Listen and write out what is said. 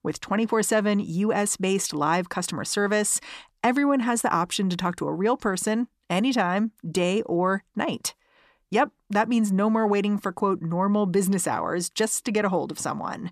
With 24 7 US based live customer service, everyone has the option to talk to a real person anytime, day or night. Yep, that means no more waiting for quote normal business hours just to get a hold of someone.